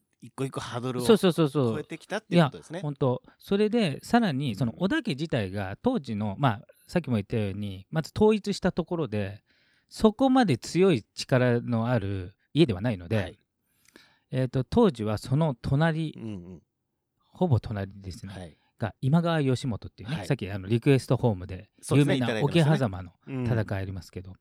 一個一個ハードルを超えてきたっていうことですね。それでさらにその小田家自体が当時の、まあ、さっきも言ったようにまず統一したところでそこまで強い力のある家ではないので、はいえー、と当時はその隣、うんうん、ほぼ隣ですね。はいが今川義元っていうね、はい、さっきあのリクエストホームで有名な桶狭間の戦いありますけど